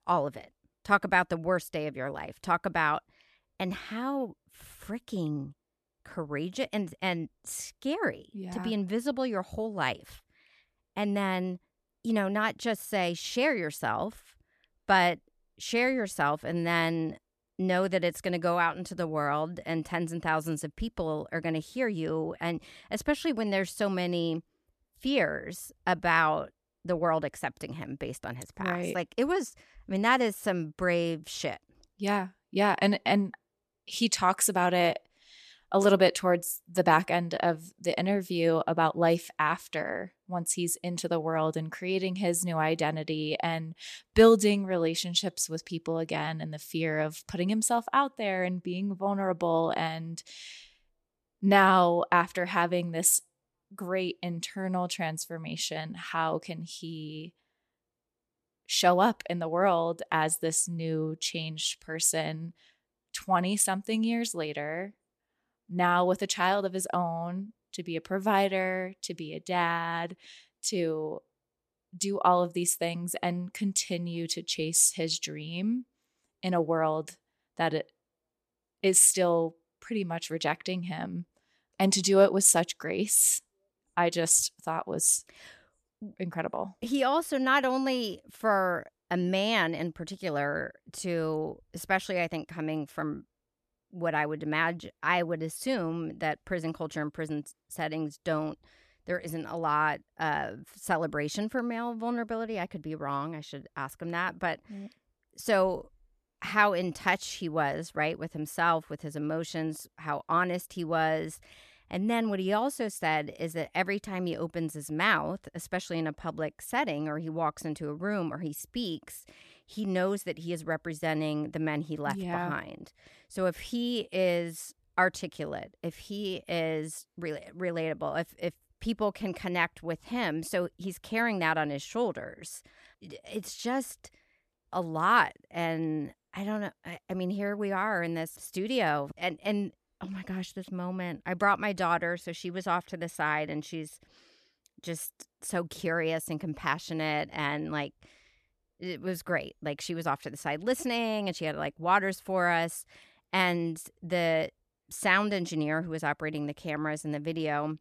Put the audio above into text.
all of it. Talk about the worst day of your life. Talk about and how freaking courageous and and scary yeah. to be invisible your whole life. And then, you know, not just say share yourself, but share yourself and then know that it's going to go out into the world and tens and thousands of people are going to hear you and especially when there's so many fears about the world accepting him based on his past right. like it was I mean that is some brave shit yeah yeah and and he talks about it A little bit towards the back end of the interview about life after, once he's into the world and creating his new identity and building relationships with people again, and the fear of putting himself out there and being vulnerable. And now, after having this great internal transformation, how can he show up in the world as this new changed person 20 something years later? now with a child of his own to be a provider to be a dad to do all of these things and continue to chase his dream in a world that it is still pretty much rejecting him and to do it with such grace i just thought was incredible he also not only for a man in particular to especially i think coming from What I would imagine, I would assume that prison culture and prison settings don't, there isn't a lot of celebration for male vulnerability. I could be wrong. I should ask him that. But so, how in touch he was, right, with himself, with his emotions, how honest he was. And then what he also said is that every time he opens his mouth, especially in a public setting, or he walks into a room, or he speaks, he knows that he is representing the men he left yeah. behind. So if he is articulate, if he is re- relatable, if if people can connect with him, so he's carrying that on his shoulders. It's just a lot, and I don't know. I, I mean, here we are in this studio, and and. Oh my gosh, this moment. I brought my daughter. So she was off to the side and she's just so curious and compassionate. And like, it was great. Like, she was off to the side listening and she had like waters for us. And the sound engineer who was operating the cameras and the video